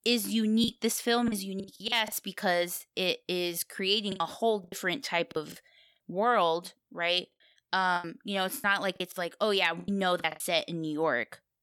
is unique this film is unique yes because it is creating a whole different type of world right um you know it's not like it's like oh yeah we know that's set in new york